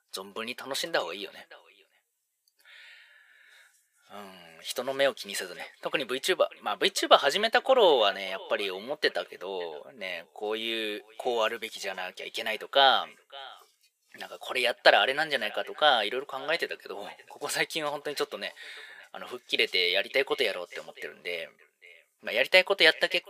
存分に楽しんだ方がいいよね。うん。人の目を気にせずね。特に VTuber。まあ、VTuber 始めた頃はね、やっぱり思ってたけど、ね、こういう、こうあるべきじゃなきゃいけないとか、なんかこれやったらあれなんじゃないかとか、いろいろ考えてたけど、ここ最近は本当にちょっとね、あの、吹っ切れてやりたいことやろうって思ってるんで、まあ、やりたいことやった結